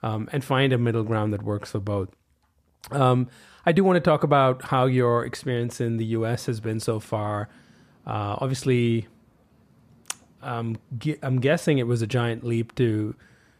and find a middle ground that works for both. Um, I do want to talk about how your experience in the u s has been so far. Uh, obviously, um, I'm guessing it was a giant leap to